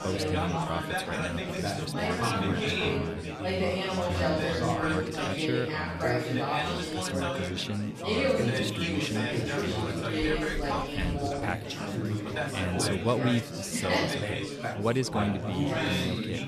boasting any profits right now because they're spending so much on mar- on, on market capture, on uh, customer acquisition, on distribution, and mar- and packaging. And so what we've said is okay what is going to be the meal kit